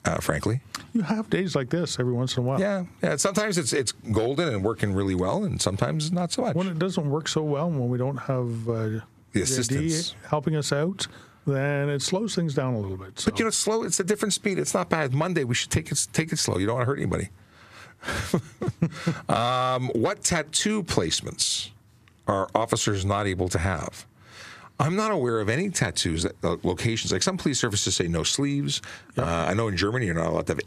uh, frankly. You have days like this every once in a while. Yeah, yeah, Sometimes it's it's golden and working really well, and sometimes not so much. When it doesn't work so well, and when we don't have uh, the assistance helping us out. Then it slows things down a little bit. So. But you know, slow—it's a different speed. It's not bad. Monday, we should take it take it slow. You don't want to hurt anybody. um, what tattoo placements are officers not able to have? I'm not aware of any tattoos that, uh, locations. Like some police services say, no sleeves. Yeah. Uh, I know in Germany, you're not allowed to have